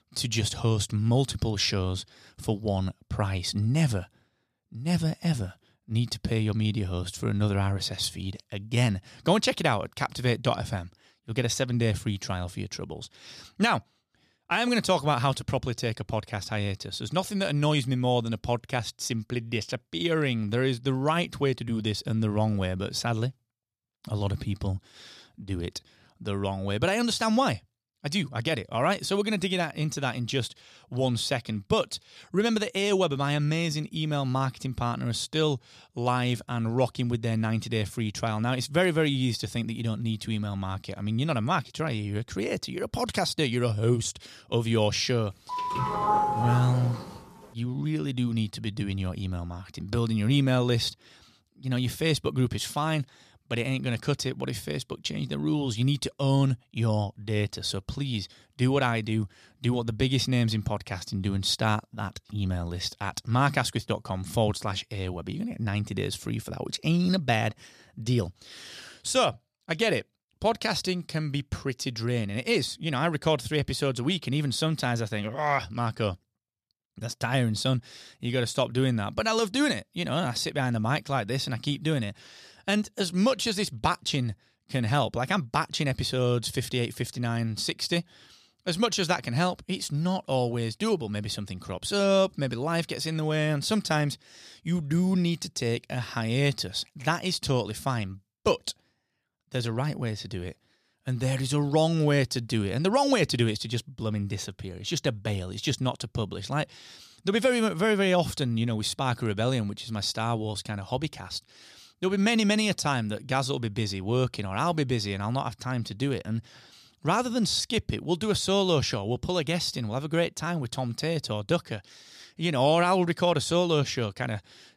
to just host multiple shows for one price never never ever Need to pay your media host for another RSS feed again. Go and check it out at captivate.fm. You'll get a seven day free trial for your troubles. Now, I am going to talk about how to properly take a podcast hiatus. There's nothing that annoys me more than a podcast simply disappearing. There is the right way to do this and the wrong way, but sadly, a lot of people do it the wrong way. But I understand why. I do. I get it. All right. So we're going to dig into that in just one second. But remember that AirWeb, my amazing email marketing partner is still live and rocking with their 90-day free trial. Now, it's very very easy to think that you don't need to email market. I mean, you're not a marketer. Are you? You're a creator. You're a podcaster, you're a host of your show. Well, you really do need to be doing your email marketing, building your email list. You know, your Facebook group is fine, but it ain't going to cut it. What if Facebook changed the rules? You need to own your data. So please do what I do, do what the biggest names in podcasting do, and start that email list at markasquith.com forward slash Aweber. You're going to get 90 days free for that, which ain't a bad deal. So I get it. Podcasting can be pretty draining. It is. You know, I record three episodes a week, and even sometimes I think, ah, Marco that's tiring son you gotta stop doing that but i love doing it you know i sit behind the mic like this and i keep doing it and as much as this batching can help like i'm batching episodes 58 59 60 as much as that can help it's not always doable maybe something crops up maybe life gets in the way and sometimes you do need to take a hiatus that is totally fine but there's a right way to do it and there is a wrong way to do it. And the wrong way to do it is to just blummin' disappear. It's just a bail. It's just not to publish. Like, there'll be very, very, very often, you know, with Spark of Rebellion, which is my Star Wars kind of hobbycast. there'll be many, many a time that Gaz will be busy working, or I'll be busy and I'll not have time to do it. And rather than skip it, we'll do a solo show. We'll pull a guest in. We'll have a great time with Tom Tate or Ducker, you know, or I'll record a solo show kind of